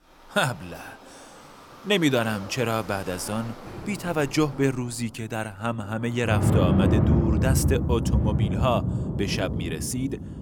ابله نمی دانم چرا بعد از آن بی توجه به روزی که در هم همه ی آمد دور دست اوتوموبیل ها به شب می رسید